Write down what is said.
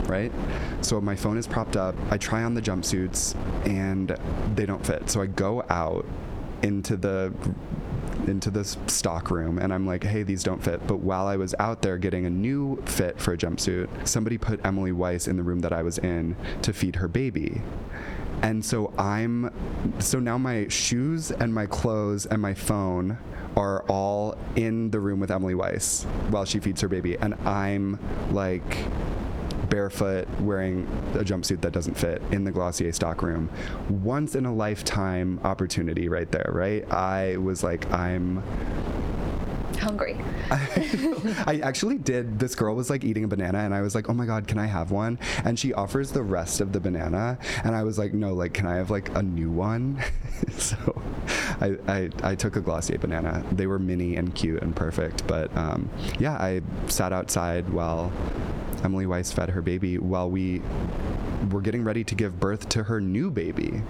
right? So my phone is propped up. I try on the jumpsuits and they don't fit, so I go out into the into this stock room, and I'm like, "Hey, these don't fit." But while I was out there getting a new fit for a jumpsuit, somebody put Emily Weiss in the room that I was in to feed her baby, and so I'm so now my shoes and my clothes and my phone are all in the room with Emily Weiss while she feeds her baby, and I'm like barefoot, wearing a jumpsuit that doesn't fit in the Glossier stock room once in a lifetime opportunity right there right I was like I'm hungry I actually did this girl was like eating a banana and I was like oh my god can I have one and she offers the rest of the banana and I was like no like can I have like a new one so I, I I took a glossy banana they were mini and cute and perfect but um yeah I sat outside while Emily Weiss fed her baby while we we're getting ready to give birth to her new baby.